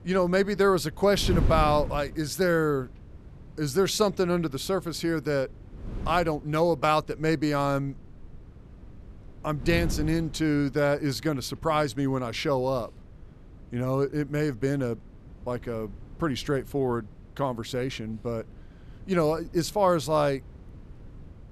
you know maybe there was a question about like is there is there something under the surface here that. I don't know about that. Maybe I'm, I'm dancing into that is going to surprise me when I show up. You know, it, it may have been a like a pretty straightforward conversation, but you know, as far as like